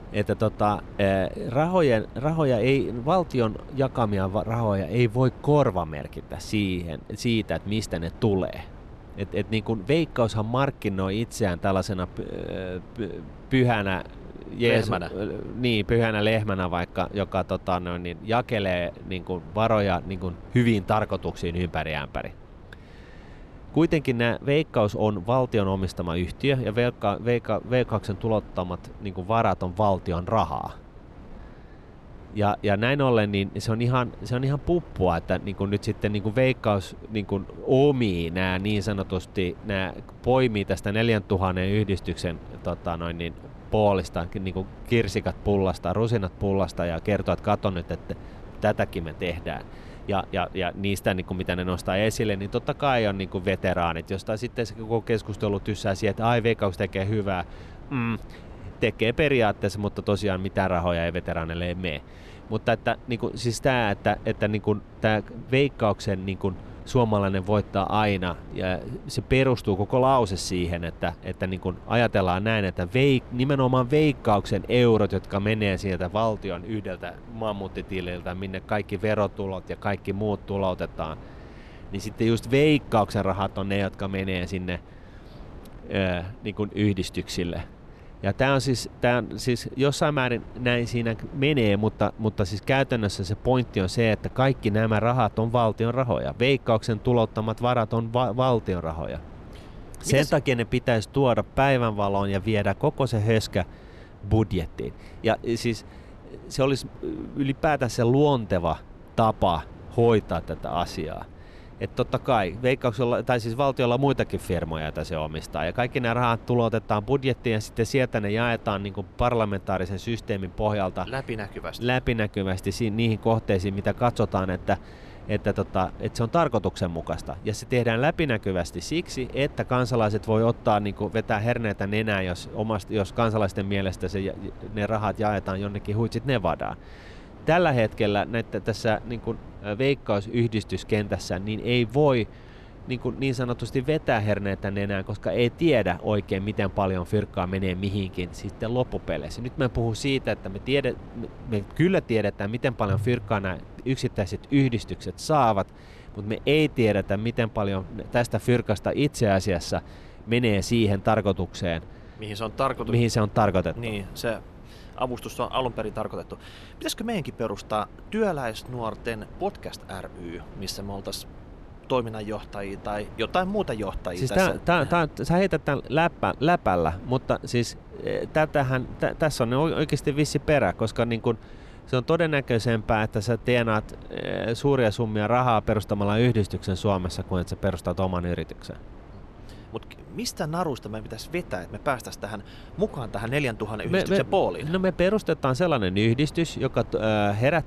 että tota, rahojen, rahoja ei, valtion jakamia rahoja ei voi korvamerkitä siihen, siitä, että mistä ne tulee. Et, et niin veikkaushan markkinoi itseään tällaisena p, p, Pyhänä, jees, lehmänä. Niin, pyhänä lehmänä vaikka, joka tota, niin jakelee niin kuin varoja niin kuin hyviin tarkoituksiin ympäri ämpäri. Kuitenkin tämä Veikkaus on valtion omistama yhtiö ja Veikkauksen veikka, tulottamat niin varat on valtion rahaa. Ja, ja näin ollen niin se, on ihan, se on ihan puppua, että niin nyt sitten niin veikkaus niin omii nämä niin sanotusti, nämä poimii tästä 4000 yhdistyksen tota noin, niin poolista, niin kirsikat pullasta, rusinat pullasta ja kertoo, että nyt, että tätäkin me tehdään. Ja, ja, ja niistä, niin mitä ne nostaa esille, niin totta kai on niin veteraanit, josta sitten se koko keskustelu tyssää siihen, että ai veikkaus tekee hyvää. Mm tekee periaatteessa, mutta tosiaan mitä rahoja ei veteraanille mene. Mutta että niin kuin, siis tämä, että, että niin kuin, tämä veikkauksen niin kuin, suomalainen voittaa aina ja se perustuu koko lause siihen, että, että niin kuin, ajatellaan näin, että veik- nimenomaan veikkauksen eurot, jotka menee sieltä valtion yhdeltä maanmuuttitililtä, minne kaikki verotulot ja kaikki muut tulotetaan, niin sitten just veikkauksen rahat on ne, jotka menee sinne ö, niin yhdistyksille ja tämä on siis, on siis jossain määrin näin siinä menee, mutta, mutta siis käytännössä se pointti on se, että kaikki nämä rahat on valtion rahoja. Veikkauksen tulottamat varat on va- valtion rahoja. Sen Mies. takia ne pitäisi tuoda päivänvaloon ja viedä koko se höskä budjettiin. Ja siis se olisi ylipäätään se luonteva tapa hoitaa tätä asiaa. Että totta kai, tai siis valtiolla on muitakin firmoja, joita se omistaa. Ja kaikki nämä rahat tulotetaan budjettiin ja sitten sieltä ne jaetaan niin parlamentaarisen systeemin pohjalta läpinäkyvästi. läpinäkyvästi. niihin kohteisiin, mitä katsotaan, että, että, tota, että, se on tarkoituksenmukaista. Ja se tehdään läpinäkyvästi siksi, että kansalaiset voi ottaa, niin vetää herneitä nenää, jos, jos, kansalaisten mielestä se, ne rahat jaetaan jonnekin huitsit nevadaan. Tällä hetkellä näitä tässä niin kuin, veikkausyhdistyskentässä niin ei voi niin, kuin, niin sanotusti vetää herneitä enää, koska ei tiedä oikein, miten paljon fyrkkaa menee mihinkin sitten loppupeleissä. Nyt mä puhu siitä, että me, tiedet- me, me kyllä tiedetään, miten paljon fyrkkaa nämä yksittäiset yhdistykset saavat, mutta me ei tiedetä, miten paljon tästä fyrkasta itse asiassa menee siihen tarkoitukseen, mihin se on, tarkoitu- mihin se on tarkoitettu. Niin, se- Avustus on alun perin tarkoitettu. Pitäisikö meidänkin perustaa työläisnuorten podcast ry, missä me oltaisiin toiminnanjohtajia tai jotain muuta johtajia? Siis tässä? Tämän, tämän, tämän, sä heität tämän läpällä, mutta siis, tätähän, t, tässä on oikeasti vissi perä, koska niin kun, se on todennäköisempää, että sä tienaat suuria summia rahaa perustamalla yhdistyksen Suomessa kuin että sä perustat oman yrityksen. Mutta mistä narusta meidän pitäisi vetää, että me päästäisiin tähän mukaan tähän 4000 yhdistyksen me, me, pooliin? No me perustetaan sellainen yhdistys, joka